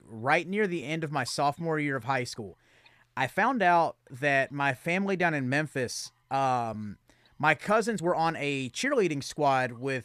right near the end of my sophomore year of high school. I found out that my family down in Memphis um my cousins were on a cheerleading squad